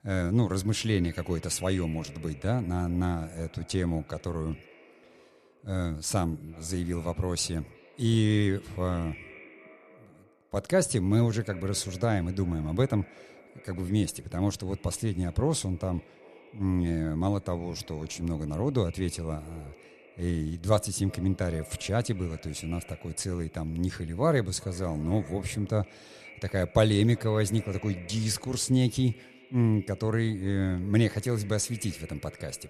ну, размышление какое-то свое, может быть, да, на, на эту тему, которую э, сам заявил в вопросе. И в в подкасте мы уже как бы рассуждаем и думаем об этом как бы вместе, потому что вот последний опрос, он там, мало того, что очень много народу ответило, и 27 комментариев в чате было, то есть у нас такой целый там не холивар, я бы сказал, но, в общем-то, такая полемика возникла, такой дискурс некий, который мне хотелось бы осветить в этом подкасте,